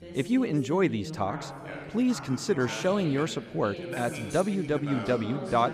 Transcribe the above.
If you enjoy these talks, please consider showing your support at